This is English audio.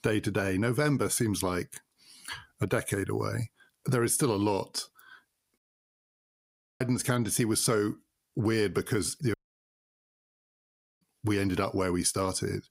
day to day. November seems like a decade away. There is still a lot Biden's candidacy was so weird because there we ended up where we started.